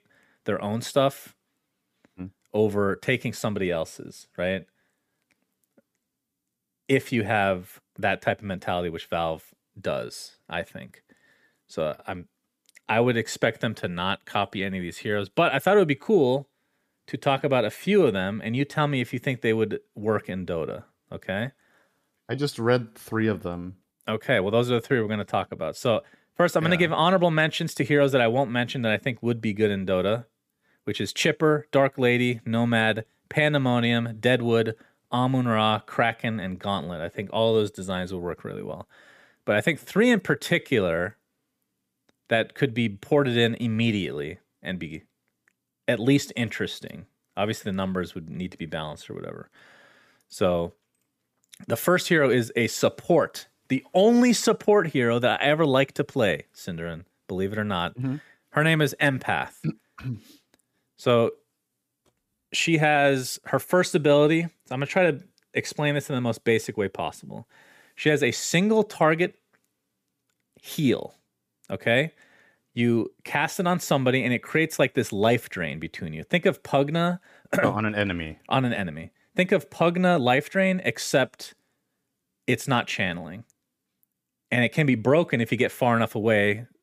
their own stuff mm-hmm. over taking somebody else's, right? If you have that type of mentality which Valve does, I think. So I'm I would expect them to not copy any of these heroes, but I thought it would be cool to talk about a few of them and you tell me if you think they would work in Dota, okay? I just read 3 of them. Okay, well those are the 3 we're going to talk about. So First, I'm yeah. gonna give honorable mentions to heroes that I won't mention that I think would be good in Dota, which is Chipper, Dark Lady, Nomad, Pandemonium, Deadwood, Amun Ra, Kraken, and Gauntlet. I think all those designs will work really well. But I think three in particular that could be ported in immediately and be at least interesting. Obviously, the numbers would need to be balanced or whatever. So the first hero is a support the only support hero that i ever like to play, cinderan, believe it or not. Mm-hmm. her name is empath. so she has her first ability, so i'm going to try to explain this in the most basic way possible. she has a single target heal. okay? you cast it on somebody and it creates like this life drain between you. think of pugna oh, on an enemy, on an enemy. think of pugna life drain except it's not channeling. And it can be broken if you get far enough away.